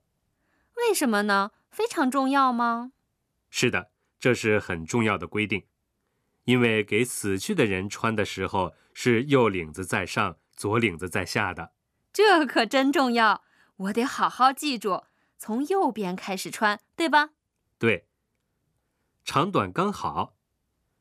。为什么呢？非常重要吗？是的，这是很重要的规定。因为给死去的人穿的时候是右领子在上，左领子在下的，这可真重要，我得好好记住，从右边开始穿，对吧？对。长短刚好